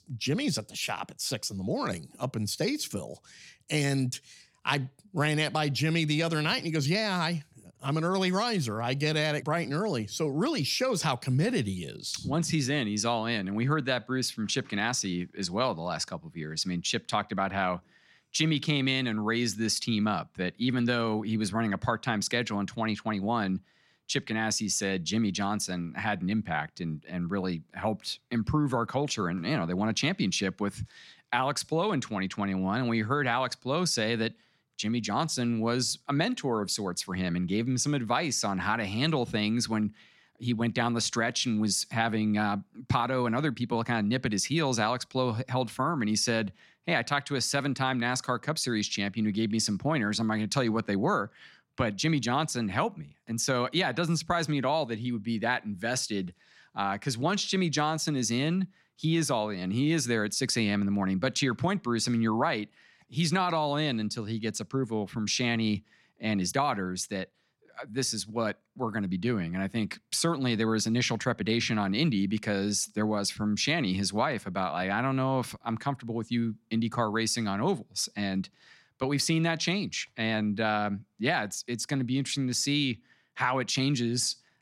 Jimmy's at the shop at six in the morning up in Statesville. And I ran at by Jimmy the other night and he goes, Yeah, I, I'm an early riser. I get at it bright and early. So it really shows how committed he is. Once he's in, he's all in. And we heard that, Bruce, from Chip Canassi as well the last couple of years. I mean, Chip talked about how Jimmy came in and raised this team up, that even though he was running a part time schedule in 2021, Chip Ganassi said Jimmy Johnson had an impact and, and really helped improve our culture. And you know, they won a championship with Alex Blow in 2021. And we heard Alex Blow say that Jimmy Johnson was a mentor of sorts for him and gave him some advice on how to handle things when he went down the stretch and was having uh, Pato and other people kind of nip at his heels, Alex Blow held firm. And he said, hey, I talked to a seven time NASCAR Cup Series champion who gave me some pointers. I'm not gonna tell you what they were, but Jimmy Johnson helped me, and so yeah, it doesn't surprise me at all that he would be that invested. Because uh, once Jimmy Johnson is in, he is all in. He is there at 6 a.m. in the morning. But to your point, Bruce, I mean, you're right. He's not all in until he gets approval from Shanny and his daughters that uh, this is what we're going to be doing. And I think certainly there was initial trepidation on Indy because there was from Shanny, his wife, about like I don't know if I'm comfortable with you IndyCar car racing on ovals and. But we've seen that change, and uh, yeah, it's it's going to be interesting to see how it changes